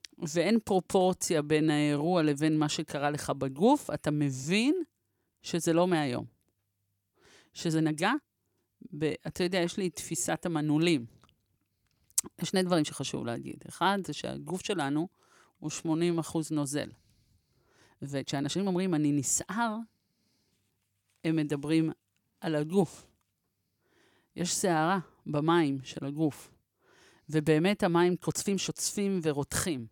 ואין פרופורציה בין האירוע לבין מה שקרה לך בגוף, אתה מבין שזה לא מהיום. שזה נגע, ב... אתה יודע, יש לי תפיסת המנעולים. יש שני דברים שחשוב להגיד. אחד, זה שהגוף שלנו הוא 80 אחוז נוזל. וכשאנשים אומרים אני נסער, הם מדברים על הגוף. יש סערה במים של הגוף, ובאמת המים קוצפים, שוצפים ורותחים.